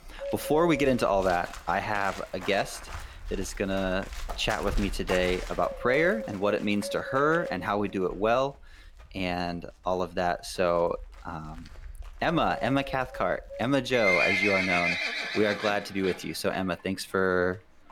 before we get into all that, I have a guest that is going to chat with me today about prayer and what it means to her and how we do it well and all of that. So, um, Emma, Emma Cathcart, Emma Joe, as you are known, we are glad to be with you. So, Emma, thanks for